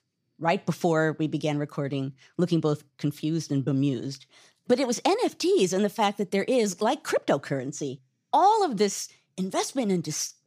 Right before we began recording, looking both confused and bemused. But it was NFTs and the fact that there is, like cryptocurrency, all of this investment and